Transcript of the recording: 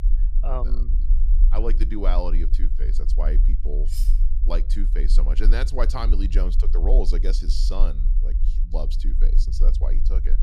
um no. I like the duality of Two Face. That's why people like Two Face so much, and that's why Tommy Lee Jones took the role. I guess his son like he loves Two Face, and so that's why he took it.